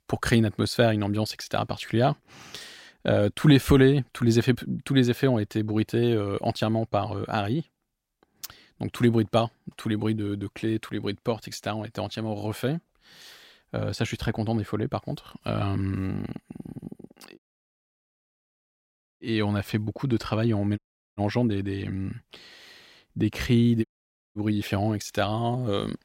pour créer une atmosphère, une ambiance, etc., particulière. Euh, tous les follets, tous les effets tous les effets ont été bruités euh, entièrement par euh, Harry. Donc tous les bruits de pas, tous les bruits de, de clés, tous les bruits de portes, etc., ont été entièrement refaits. Euh, ça, je suis très content des follets, par contre. Euh, et on a fait beaucoup de travail en mélangeant des. des des cris, des bruits différents, etc.